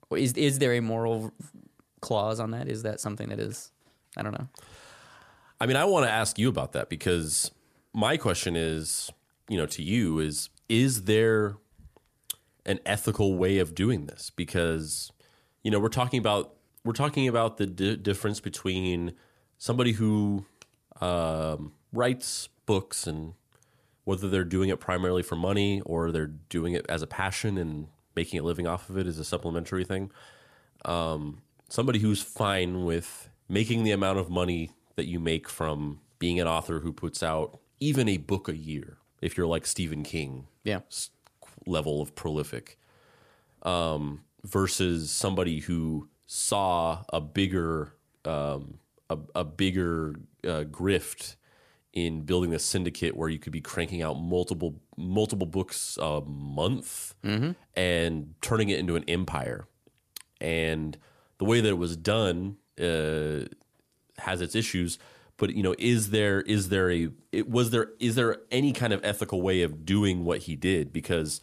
Is is there a moral v- clause on that? Is that something that is? I don't know. I mean, I want to ask you about that because my question is. You know, to you is—is is there an ethical way of doing this? Because, you know, we're talking about we're talking about the di- difference between somebody who um, writes books and whether they're doing it primarily for money or they're doing it as a passion and making a living off of it as a supplementary thing. Um, somebody who's fine with making the amount of money that you make from being an author who puts out even a book a year. If you're like Stephen King, yeah, level of prolific, um, versus somebody who saw a bigger um, a, a bigger uh, grift in building a syndicate where you could be cranking out multiple multiple books a month mm-hmm. and turning it into an empire, and the way that it was done uh, has its issues but you know is there is there a it, was there is there any kind of ethical way of doing what he did because